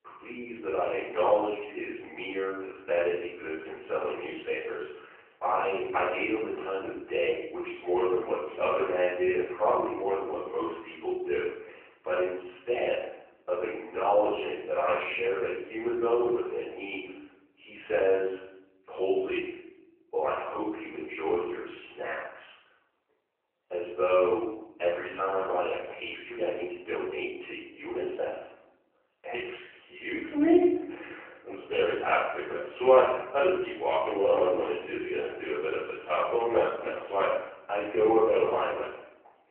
pleased that i acknowledged his mere pathetic existence selling newspapers i i gave him the time of day which is more than what the other man did and probably more than what most people do but instead of acknowledging that i shared a human moment with him he he says coldly well, I hope you enjoy your snacks. As though every time I buy a pastry, I need to donate to UNICEF? Excuse me? That's very passive aggressive. So I, I just keep walking. What am I going to do? Get into a bit of a tussle? No, no. So I, I go about my way.